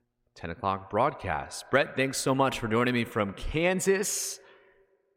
ten o'clock broadcast. Brett, thanks so much for joining me from Kansas.